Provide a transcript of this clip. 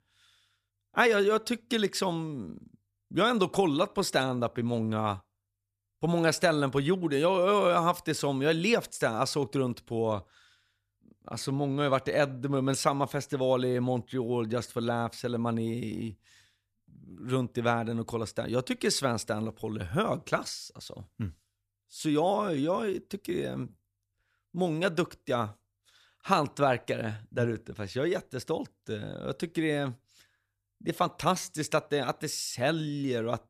Nej, jag, jag tycker liksom, jag har ändå kollat på stand standup i många, på många ställen på jorden. Jag, jag, jag har levt, alltså, åkt runt på, alltså, många har varit i Edmund, men samma festival i Montreal, Just for Laughs eller man är i, runt i världen och kollar stand-up. Jag tycker svensk stand-up håller hög klass. Alltså. Mm. Så jag, jag tycker det är många duktiga hantverkare där ute. Jag är jättestolt. Jag tycker det är... Det är fantastiskt att det, att det säljer och att